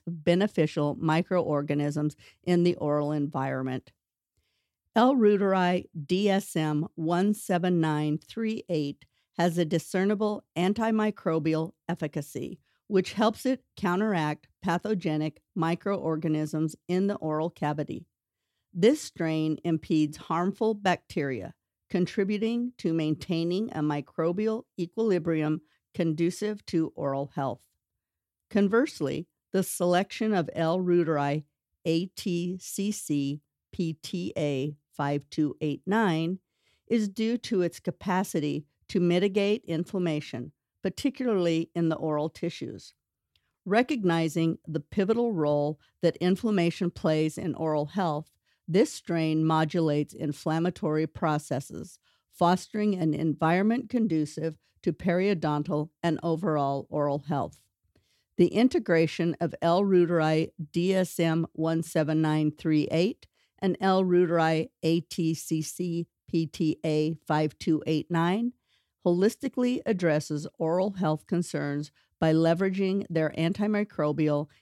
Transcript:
beneficial microorganisms in the oral environment. L. reuteri DSM 17938 has a discernible antimicrobial efficacy, which helps it counteract pathogenic microorganisms in the oral cavity. This strain impedes harmful bacteria, contributing to maintaining a microbial equilibrium conducive to oral health. Conversely, the selection of L. reuteri ATCC PTA five two eight nine is due to its capacity to mitigate inflammation, particularly in the oral tissues. Recognizing the pivotal role that inflammation plays in oral health. This strain modulates inflammatory processes, fostering an environment conducive to periodontal and overall oral health. The integration of L. reuteri DSM one seven nine three eight and L. reuteri ATCC PTA five two eight nine holistically addresses oral health concerns by leveraging their antimicrobial